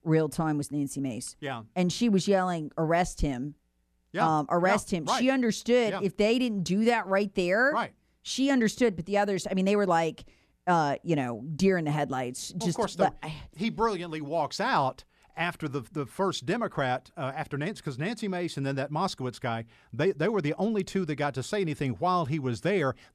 real time was Nancy Mace. Yeah, and she was yelling, "Arrest him! Yeah. Um, arrest yeah. him!" Right. She understood yeah. if they didn't do that right there. Right, she understood. But the others, I mean, they were like, uh, you know, deer in the headlights. Well, just of course le- the, he brilliantly walks out. After the the first Democrat, uh, after Nancy, because Nancy Mason, then that Moskowitz guy, they, they were the only two that got to say anything while he was there.